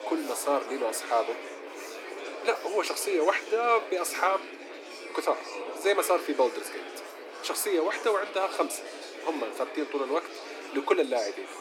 كل مسار له اصحابه. لا هو شخصيه واحده باصحاب كثار، زي ما صار في بولدرز جيت. شخصيه واحده وعندها خمسه، هم ثابتين طول الوقت لكل اللاعبين.